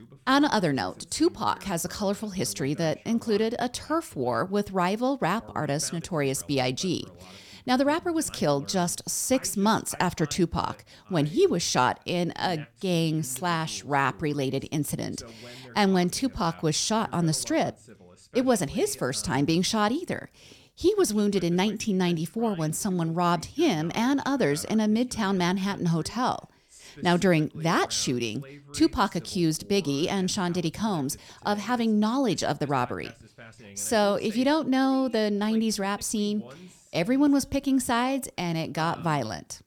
On another note, Tupac has a colorful history that included a turf war with rival rap artist Notorious B.I.G. Now, the rapper was killed just six months after Tupac when he was shot in a gang slash rap related incident. And when Tupac was shot on the strip, it wasn't his first time being shot either. He was wounded in 1994 when someone robbed him and others in a midtown Manhattan hotel. Now, during that shooting, Tupac accused Biggie and Sean Diddy Combs of having knowledge of the robbery. So, if you don't know the 90s rap scene, everyone was picking sides and it got violent.